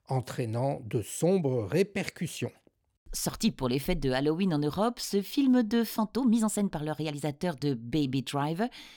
entraînant de sombres répercussions. Sorti pour les fêtes de Halloween en Europe, ce film de fantômes mis en scène par le réalisateur de Baby Driver